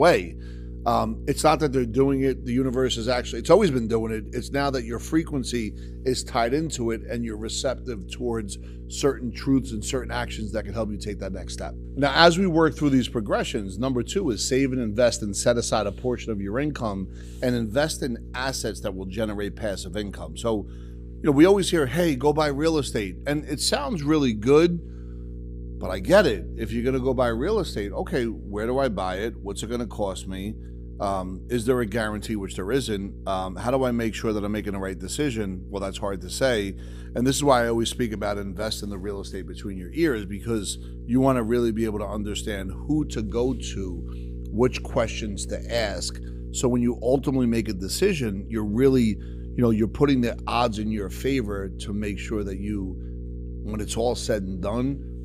um, it's not that they're doing it, the universe is actually, it's always been doing it. It's now that your frequency is tied into it and you're receptive towards certain truths and certain actions that can help you take that next step. Now, as we work through these progressions, number two is save and invest and set aside a portion of your income and invest in assets that will generate passive income. So, you know, we always hear, hey, go buy real estate. And it sounds really good, but I get it. If you're going to go buy real estate, okay, where do I buy it? What's it going to cost me? Um, is there a guarantee? Which there isn't. Um, how do I make sure that I'm making the right decision? Well, that's hard to say. And this is why I always speak about invest in the real estate between your ears, because you want to really be able to understand who to go to, which questions to ask. So when you ultimately make a decision, you're really, you know, you're putting the odds in your favor to make sure that you, when it's all said and done,